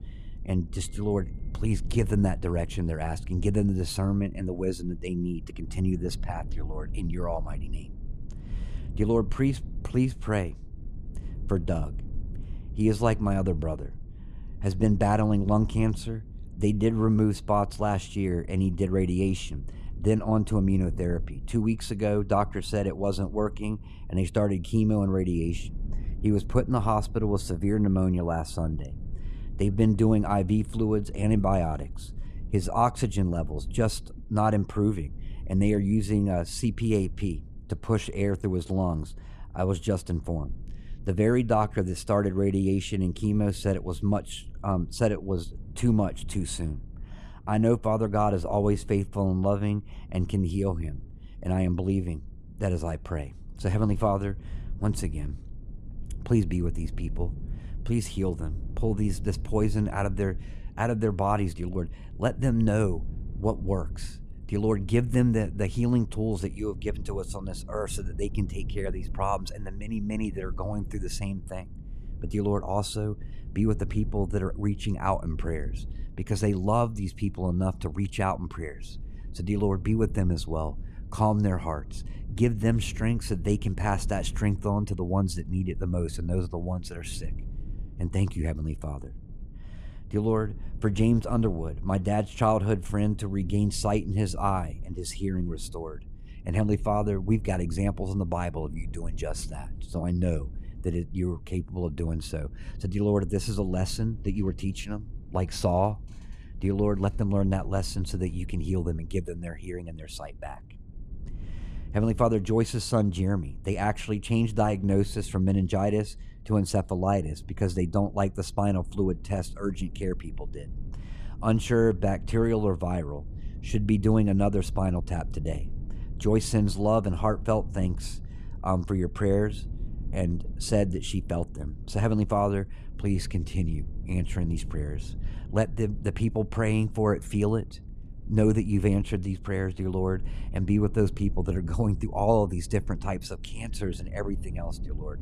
and just dear lord please give them that direction they're asking give them the discernment and the wisdom that they need to continue this path dear lord in your almighty name. dear lord please please pray for doug he is like my other brother has been battling lung cancer. They did remove spots last year, and he did radiation, then on to immunotherapy. Two weeks ago, doctor said it wasn't working, and they started chemo and radiation. He was put in the hospital with severe pneumonia last Sunday. They've been doing IV fluids, antibiotics. His oxygen level's just not improving, and they are using a CPAP to push air through his lungs. I was just informed. The very doctor that started radiation and chemo said it was much, um, said it was, too much too soon. I know Father God is always faithful and loving and can heal him and I am believing that as I pray. So heavenly Father, once again, please be with these people. Please heal them. Pull these this poison out of their out of their bodies, dear Lord. Let them know what works. Dear Lord, give them the, the healing tools that you have given to us on this earth so that they can take care of these problems and the many many that are going through the same thing. But, dear Lord, also be with the people that are reaching out in prayers because they love these people enough to reach out in prayers. So, dear Lord, be with them as well. Calm their hearts. Give them strength so they can pass that strength on to the ones that need it the most, and those are the ones that are sick. And thank you, Heavenly Father. Dear Lord, for James Underwood, my dad's childhood friend, to regain sight in his eye and his hearing restored. And, Heavenly Father, we've got examples in the Bible of you doing just that. So I know. That it, you were capable of doing so. So, dear Lord, if this is a lesson that you were teaching them, like Saul, dear Lord, let them learn that lesson so that you can heal them and give them their hearing and their sight back. Heavenly Father Joyce's son Jeremy, they actually changed diagnosis from meningitis to encephalitis because they don't like the spinal fluid test urgent care people did. Unsure bacterial or viral, should be doing another spinal tap today. Joyce sends love and heartfelt thanks um, for your prayers. And said that she felt them. So, Heavenly Father, please continue answering these prayers. Let the, the people praying for it feel it, know that you've answered these prayers, dear Lord, and be with those people that are going through all of these different types of cancers and everything else, dear Lord,